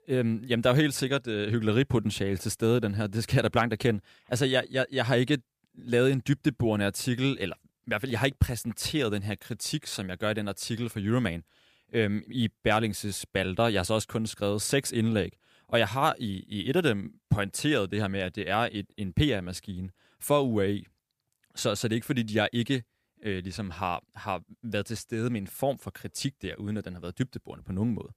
Øhm, jamen, der er jo helt sikkert øh, potentiale til stede i den her. Det skal jeg da blankt erkende. Altså, jeg, jeg, jeg har ikke lavet en dybdeborende artikel, eller i hvert fald, jeg har ikke præsenteret den her kritik, som jeg gør i den artikel for Euroman, øhm, i Berlingses balder. Jeg har så også kun skrevet seks indlæg. Og jeg har i, i et af dem pointeret det her med, at det er et, en PR-maskine for UAE. Så, så det er ikke, fordi jeg ikke øh, ligesom har, har været til stede med en form for kritik der, uden at den har været dybdeborende på nogen måde.